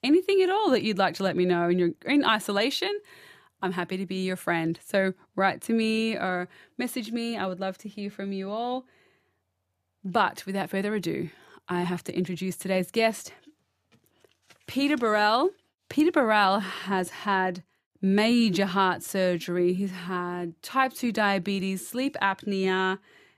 anything at all that you'd like to let me know. And you're in isolation. I'm happy to be your friend. So write to me or message me. I would love to hear from you all. But without further ado, I have to introduce today's guest, Peter Burrell. Peter Burrell has had. Major heart surgery he's had type 2 diabetes, sleep apnea,